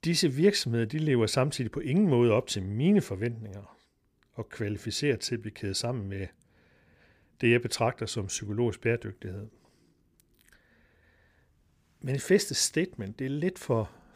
disse virksomheder de lever samtidig på ingen måde op til mine forventninger og kvalificerer til at blive kædet sammen med det, jeg betragter som psykologisk bæredygtighed. Men statement, det er lidt for